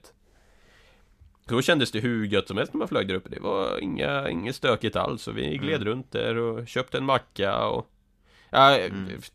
Då kändes det hur gött som helst när man flög där uppe, det var inga, inget stökigt alls och vi gled mm. runt där och köpte en macka och... Ja,